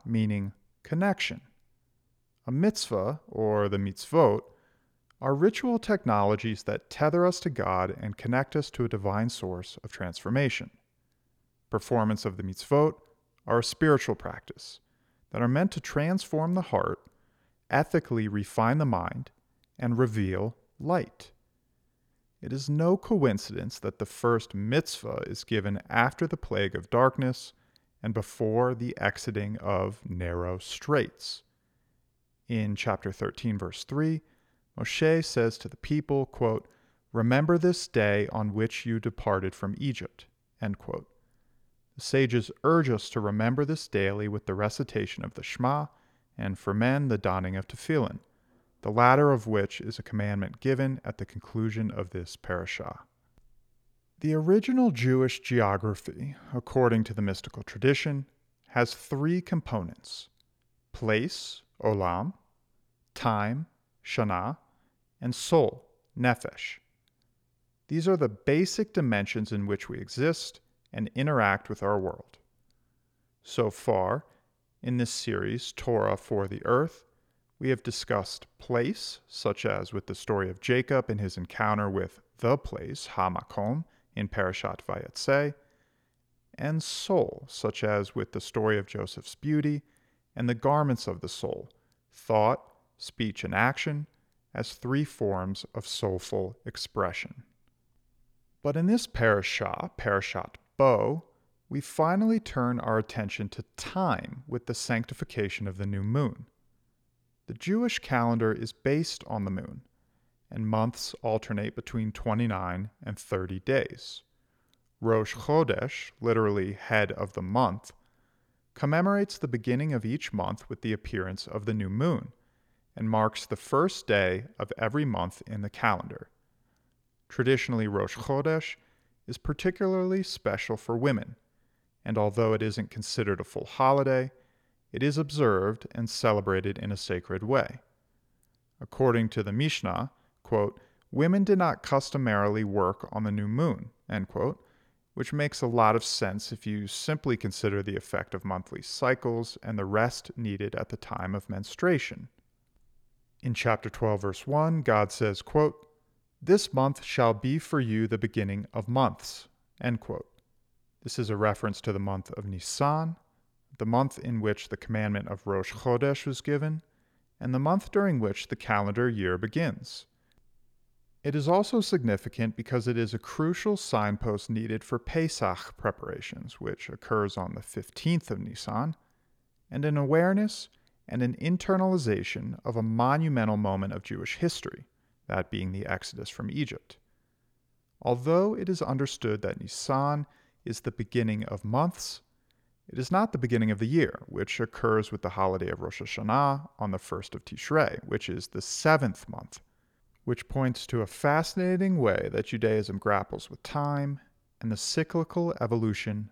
meaning connection. A mitzvah or the mitzvot are ritual technologies that tether us to god and connect us to a divine source of transformation. performance of the mitzvot are a spiritual practice that are meant to transform the heart, ethically refine the mind, and reveal light. it is no coincidence that the first mitzvah is given after the plague of darkness and before the exiting of narrow straits. in chapter 13 verse 3. Moshe says to the people, quote, "Remember this day on which you departed from Egypt." End quote. The sages urge us to remember this daily with the recitation of the Shema and for men the donning of Tefillin, the latter of which is a commandment given at the conclusion of this parasha. The original Jewish geography, according to the mystical tradition, has 3 components: place, olam, time, shanah and soul, nefesh. These are the basic dimensions in which we exist and interact with our world. So far in this series, Torah for the Earth, we have discussed place such as with the story of Jacob and his encounter with the place HaMakom in Parashat Vayetzei, and soul such as with the story of Joseph's beauty and the garments of the soul, thought, speech, and action as three forms of soulful expression but in this parashah Parashat bo we finally turn our attention to time with the sanctification of the new moon the jewish calendar is based on the moon and months alternate between 29 and 30 days rosh chodesh literally head of the month commemorates the beginning of each month with the appearance of the new moon and marks the first day of every month in the calendar. traditionally rosh chodesh is particularly special for women, and although it isn't considered a full holiday, it is observed and celebrated in a sacred way. according to the mishnah, quote, "women do not customarily work on the new moon," end quote, which makes a lot of sense if you simply consider the effect of monthly cycles and the rest needed at the time of menstruation. In chapter 12, verse 1, God says, quote, This month shall be for you the beginning of months. End quote. This is a reference to the month of Nisan, the month in which the commandment of Rosh Chodesh was given, and the month during which the calendar year begins. It is also significant because it is a crucial signpost needed for Pesach preparations, which occurs on the 15th of Nisan, and an awareness. And an internalization of a monumental moment of Jewish history, that being the Exodus from Egypt. Although it is understood that Nisan is the beginning of months, it is not the beginning of the year, which occurs with the holiday of Rosh Hashanah on the 1st of Tishrei, which is the seventh month, which points to a fascinating way that Judaism grapples with time and the cyclical evolution